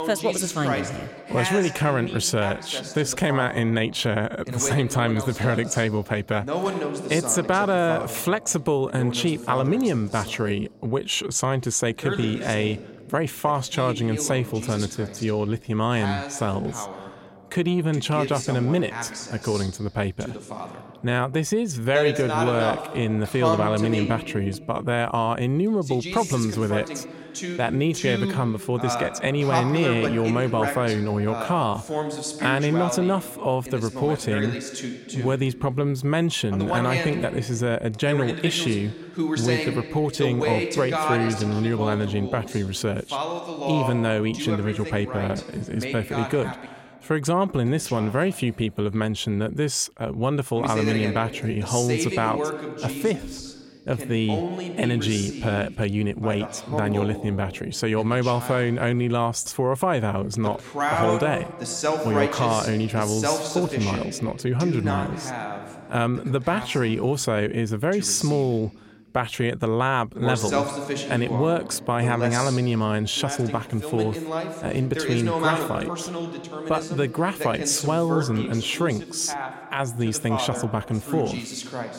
First, what was the finding here? Well, it's really current research. This came out in Nature at the same time as the periodic table paper. It's about a flexible and cheap aluminium battery, which scientists say could be a very fast charging and safe alternative to your lithium ion cells. Could even charge up in a minute, according to the paper. Now, this is very good work in the field of aluminium batteries, but there are innumerable problems with it. That needs to be overcome before this gets anywhere near your mobile phone or your car. And in not enough of the reporting were these problems mentioned. And I think that this is a, a general issue with the reporting of breakthroughs in renewable energy and battery research, even though each individual paper is, is perfectly good. For example, in this one, very few people have mentioned that this uh, wonderful aluminium battery holds about a fifth of the. Energy per, per unit weight than your lithium battery. So, your mobile phone only lasts four or five hours, not a whole day, or your car only travels 40 miles, not 200 miles. Um, the battery also is a very small battery at the lab level, and it works by having aluminium ions shuttle back and forth uh, in between graphite. But the graphite swells and, and shrinks as these things shuttle back and forth.